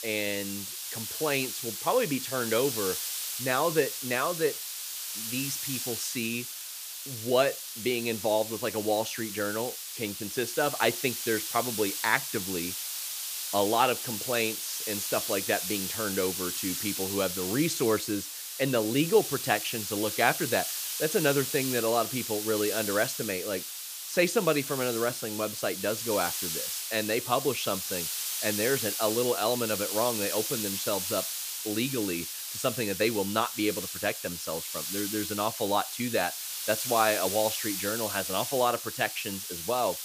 and complaints will probably be turned over now that now that. These people see what being involved with, like, a Wall Street Journal can consist of. I think there's probably actively a lot of complaints and stuff like that being turned over to people who have the resources and the legal protections to look after that. That's another thing that a lot of people really underestimate. Like, say somebody from another wrestling website does go after this and they publish something and there's a little element of it wrong, they open themselves up. Legally to something that they will not be able to protect themselves from. There, there's an awful lot to that. That's why a Wall Street Journal has an awful lot of protections as well